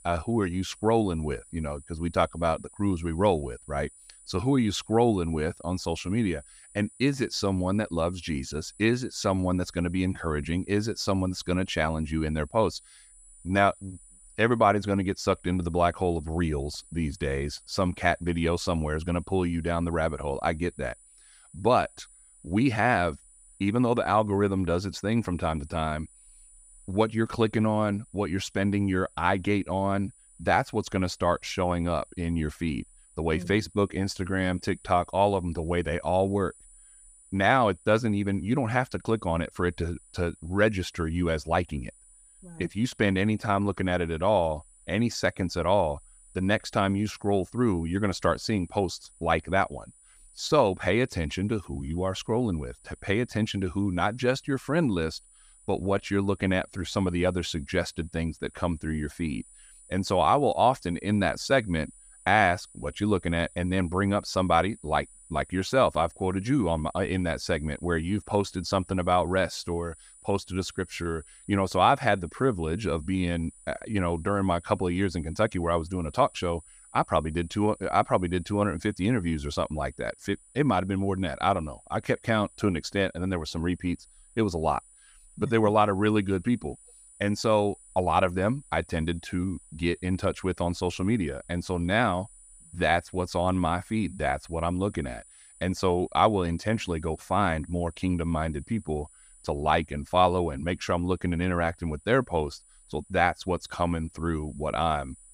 I, I who are you scrolling with? You know, because we talk about the crews we roll with, right? So who are you scrolling with on social media? And is it someone that loves Jesus? Is it someone that's going to be encouraging? Is it someone that's going to challenge you in their posts? Now everybody's going to get sucked into the black hole of reels these days. Some cat video somewhere is going to pull you down the rabbit hole. I get that but we have even though the algorithm does its thing from time to time what you're clicking on what you're spending your eye gate on that's what's going to start showing up in your feed the way right. facebook instagram tiktok all of them the way they all work now it doesn't even you don't have to click on it for it to to register you as liking it right. if you spend any time looking at it at all any seconds at all the next time you scroll through you're going to start seeing posts like that one so pay attention to who you are scrolling with, to pay attention to who not just your friend list, but what you're looking at through some of the other suggested things that come through your feed. And so I will often in that segment, ask what you're looking at and then bring up somebody like like yourself. I've quoted you on my, in that segment where you've posted something about rest or posted a scripture. you know, so I've had the privilege of being, you know, during my couple of years in Kentucky, where I was doing a talk show, I probably did two. I probably did 250 interviews or something like that. It might have been more than that. I don't know. I kept count to an extent, and then there were some repeats. It was a lot, but there were a lot of really good people, and so a lot of them I tended to get in touch with on social media. And so now, that's what's on my feed. That's what I'm looking at. And so I will intentionally go find more kingdom-minded people to like and follow, and make sure I'm looking and interacting with their posts. So that's what's coming through. What I'm